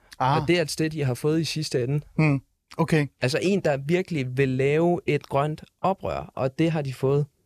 Ah. Og det er altså det de har fået i sidste ende. Hmm. Okay. Altså en, der virkelig vil lave et grønt oprør, og det har de fået.